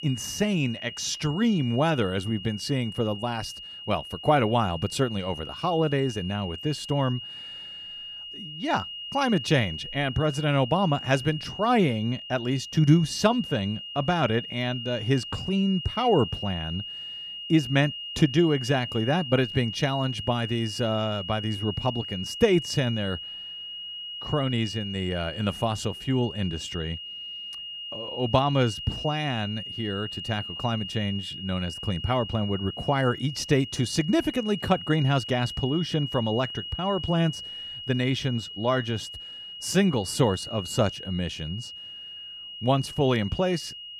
insane, extreme weather as we've been seeing for the last, well, for quite a while, but certainly over the holidays and now with this storm? Yeah climate change and president obama has been trying at least to do something about it and uh, his clean power plan is meant to do exactly that but it's being challenged by these uh, by these republican states and their cronies in the uh, in the fossil fuel industry o- obama's plan here to tackle climate change known as the clean power plan would require each state to significantly cut greenhouse gas pollution from electric power plants the nation's largest single source of such emissions once fully in place uh,